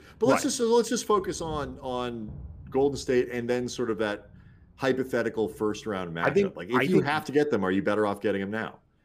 but let's right. just so let's just focus on on Golden State and then sort of that hypothetical first round matchup. Like if I you think, have to get them, are you better off getting them now?